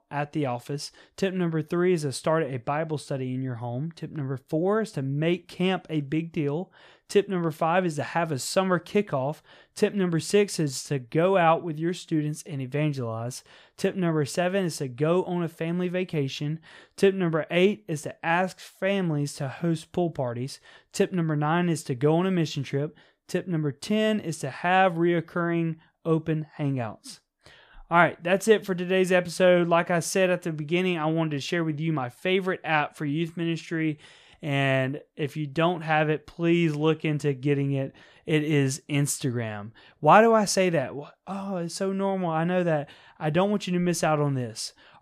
at the office. Tip number three is to start a Bible study in your home. Tip number four is to make camp a big deal. Tip number five is to have a summer kickoff. Tip number six is to go out with your students and evangelize. Tip number seven is to go on a family vacation. Tip number eight is to ask families to host pool parties. Tip number nine is to go on a mission trip. Tip number 10 is to have reoccurring open hangouts. All right, that's it for today's episode. Like I said at the beginning, I wanted to share with you my favorite app for youth ministry. And if you don't have it, please look into getting it. It is Instagram. Why do I say that? Oh, it's so normal. I know that. I don't want you to miss out on this.